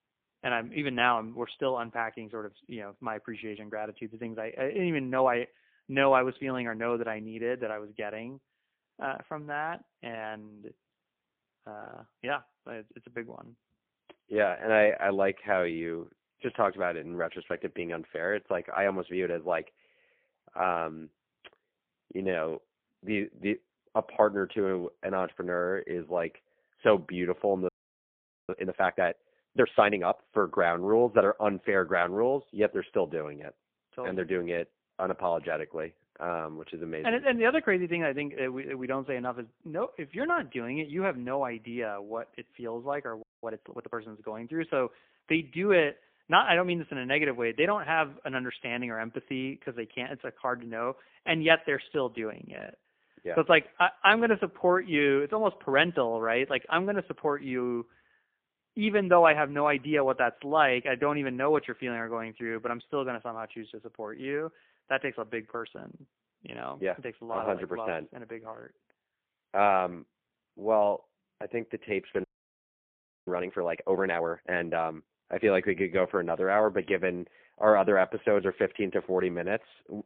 and I'm even now I'm, we're still unpacking sort of, you know, my appreciation, gratitude, the things I, I didn't even know I, know I was feeling or know that I needed that I was getting, uh, from that. And, uh, yeah, it's a big one. Yeah. And I, I like how you just talked about it in retrospect of being unfair. It's like, I almost view it as like, um, you know, the, the, a partner to an entrepreneur is like so beautiful in the, in the fact that they're signing up for ground rules that are unfair ground rules yet. They're still doing it totally. and they're doing it. Unapologetically, um which is amazing. And, and the other crazy thing I think we, we don't say enough is no, if you're not doing it, you have no idea what it feels like or what it's what the person's going through. So they do it not, I don't mean this in a negative way. They don't have an understanding or empathy because they can't, it's a like hard to know. And yet they're still doing it. Yeah. So it's like, I, I'm going to support you. It's almost parental, right? Like, I'm going to support you, even though I have no idea what that's like. I don't even know what you're feeling or going through, but I'm still going to somehow choose to support you. That takes a big person, you know? Yeah. It takes a lot 100%. of like love and a big heart. Um, well, I think the tape's been running for like over an hour. And um, I feel like we could go for another hour. But given our other episodes are 15 to 40 minutes,